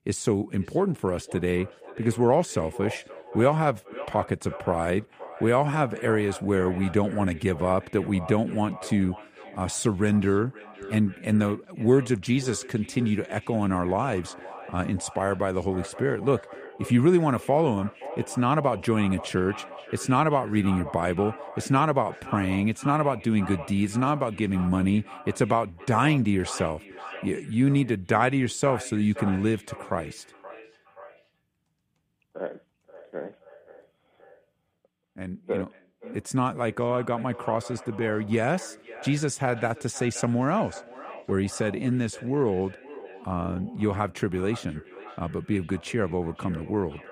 is so important for us today because we're all selfish, we all have pockets of pride we all have areas where we don't want to give up, that we don't want to uh, surrender. And, and the words of jesus continue to echo in our lives, uh, inspired by the holy spirit. look, if you really want to follow him, it's not about joining a church, it's not about reading your bible, it's not about praying, it's not about doing good deeds, it's not about giving money, it's about dying to yourself. you, you need to die to yourself so that you can live to christ. All right. And you know, it's not like oh, I have got my crosses to bear. Yes, Jesus had that to say somewhere else, where He said, "In this world, uh, you'll have tribulation, uh, but be of good cheer; I've overcome the world."